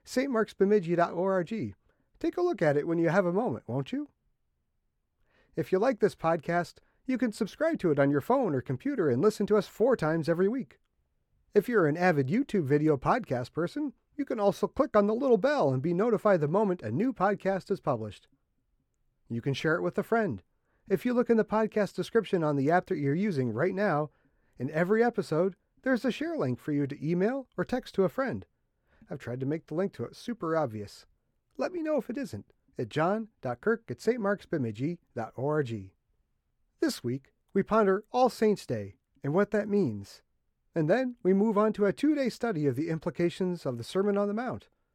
stmarksbemidji.org. Take a look at it when you have a moment, won't you? If you like this podcast, you can subscribe to it on your phone or computer and listen to us four times every week. If you're an avid YouTube video podcast person, you can also click on the little bell and be notified the moment a new podcast is published. You can share it with a friend. If you look in the podcast description on the app that you're using right now, in every episode, there is a share link for you to email or text to a friend. I've tried to make the link to it super obvious. Let me know if it isn't at john.kirk at This week, we ponder All Saints' Day and what that means. And then we move on to a two day study of the implications of the Sermon on the Mount.